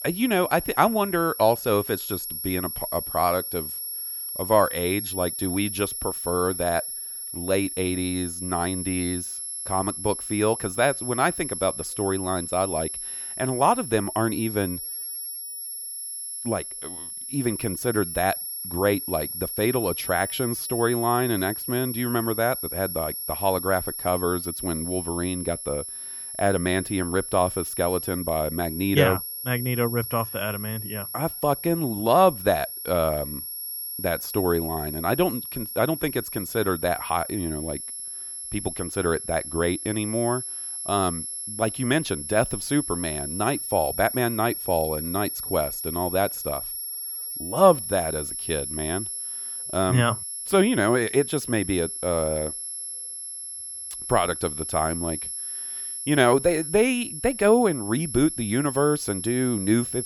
um, you know, I think I wonder also if it's just being a, p- a product of of our age. Like, do we just prefer that late eighties, nineties comic book feel? Because that's when I think about the storylines I like, and a lot of them aren't even like even considered that. Great, like the Fatal Attraction storyline in X Men. Do you remember that? That had the, like the holographic covers. It's when Wolverine got the adamantium ripped off his skeleton by Magneto. Yeah, Magneto ripped off the adamantium. Yeah. I fucking love that um that storyline. And I don't, I don't think it's considered that high You know, like people consider it that great anymore. um Like you mentioned, Death of Superman, Nightfall, Batman Nightfall, and Knight's Quest, and all that stuff loved that as a kid man um yeah so you know it, it just may be a, a product of the time like you know they they they go and reboot the universe and do new